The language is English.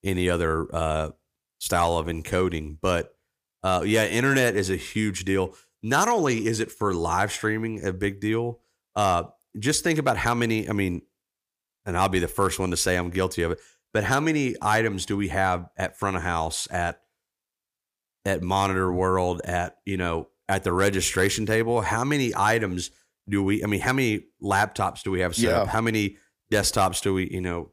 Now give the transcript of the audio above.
any other uh, style of encoding. But uh, yeah, internet is a huge deal. Not only is it for live streaming a big deal, uh, just think about how many, I mean and i'll be the first one to say i'm guilty of it but how many items do we have at front of house at at monitor world at you know at the registration table how many items do we i mean how many laptops do we have set yeah. up how many desktops do we you know